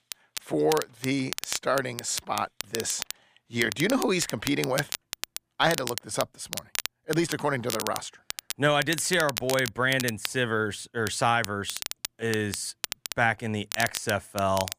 for the starting spot this year. Do you know who he's competing with? I had to look this up this morning. At least according to their roster. No, I did see our boy Brandon Sivers or Sivers is back in the XFL.